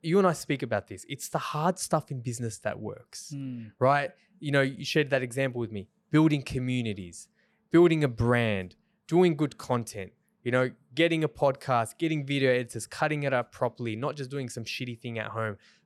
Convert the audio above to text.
you and I speak about this. It's the hard stuff in business that works, mm. right? You know, you shared that example with me. Building communities, building a brand, doing good content, you know, getting a podcast, getting video editors, cutting it up properly, not just doing some shitty thing at home.